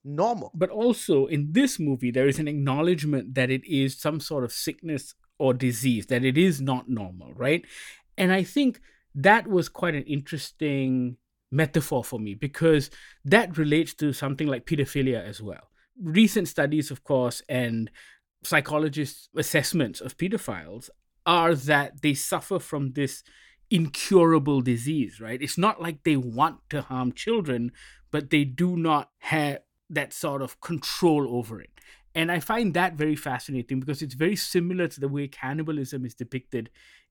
normal. But also in this movie, there is an acknowledgement that it is some sort of sickness or disease, that it is not normal, right? And I think that was quite an interesting metaphor for me because that relates to something like pedophilia as well. Recent studies, of course, and psychologists' assessments of pedophiles are that they suffer from this incurable disease, right? It's not like they want to harm children. But they do not have that sort of control over it. And I find that very fascinating because it's very similar to the way cannibalism is depicted